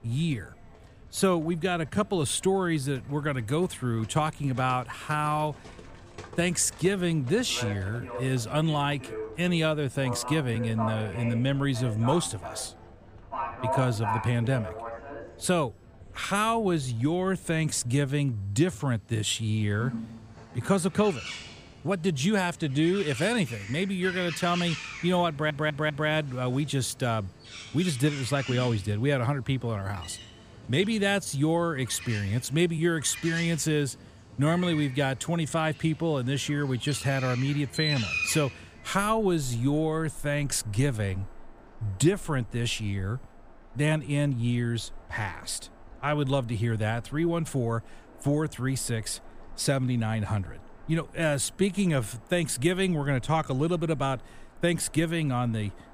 year. So we've got a couple of stories that we're going to go through talking about how. Thanksgiving this year is unlike any other Thanksgiving in the in the memories of most of us because of the pandemic. So, how was your Thanksgiving different this year because of COVID? What did you have to do, if anything? Maybe you're going to tell me. You know what, Brad? Uh, we just uh, we just did it just like we always did. We had hundred people in our house. Maybe that's your experience. Maybe your experience is. Normally we've got 25 people and this year we just had our immediate family. So, how was your Thanksgiving different this year than in years past? I would love to hear that. 314-436-7900. You know, uh, speaking of Thanksgiving, we're going to talk a little bit about Thanksgiving on the